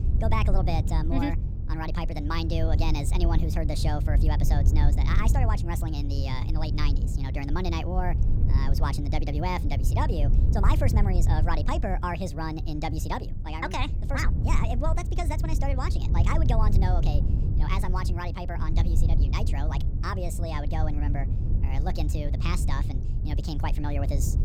go back a little bit uh, more. Mm-hmm. On Roddy Piper than mine do. Again, as anyone who's heard this show for a few episodes knows that I started watching wrestling in the uh, in the late '90s. You know, during the Monday Night War, uh, I was watching the WWF and WCW. So my first memories of Roddy Piper are his run in WCW. Like I remember okay. the first wow one. yeah it, well that's because that's when I started watching it. Like I would go on to know okay you know as I'm watching Roddy Piper on WCW Nitro, like obviously I would go and remember. Or I look into the past stuff, and you know, became quite familiar with his